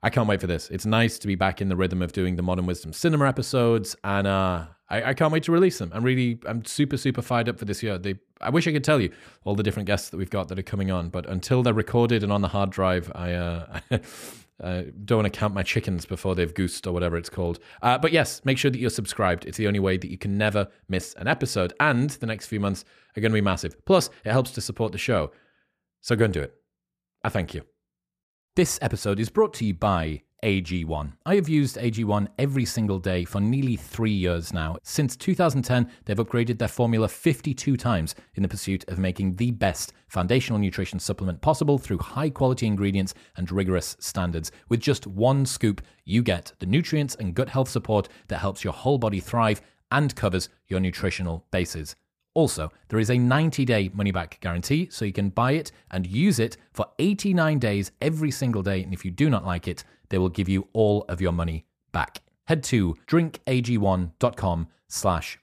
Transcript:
I can't wait for this. It's nice to be back in the rhythm of doing the Modern Wisdom Cinema episodes. And uh, I, I can't wait to release them. I'm really, I'm super, super fired up for this year. They, I wish I could tell you all the different guests that we've got that are coming on. But until they're recorded and on the hard drive, I, uh, I don't want to count my chickens before they've goosed or whatever it's called. Uh, but yes, make sure that you're subscribed. It's the only way that you can never miss an episode. And the next few months are going to be massive. Plus, it helps to support the show. So go and do it. I thank you. This episode is brought to you by AG1. I have used AG1 every single day for nearly three years now. Since 2010, they've upgraded their formula 52 times in the pursuit of making the best foundational nutrition supplement possible through high quality ingredients and rigorous standards. With just one scoop, you get the nutrients and gut health support that helps your whole body thrive and covers your nutritional bases. Also, there is a 90-day money-back guarantee, so you can buy it and use it for 89 days every single day, and if you do not like it, they will give you all of your money back. Head to drinkag1.com slash